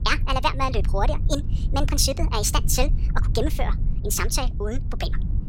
er at lade være med at løbe hurtigere ind, men princippet er i stand til at kunne gennemføre en samtale uden problemer.